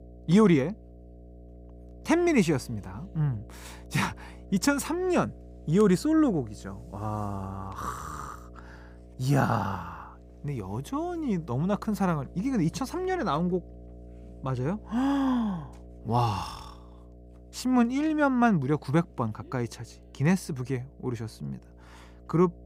이효리의 텐미닛이었습니다음자 2003년 이오리 솔로곡이죠. 와, 하, 이야. 근데 여전히 너무나 큰 사랑을 이게 근데 2003년에 나온 곡 맞아요? 와, 신문 1면만 무려 900번 가까이 차지. 기네스북에 오르셨습니다. 그룹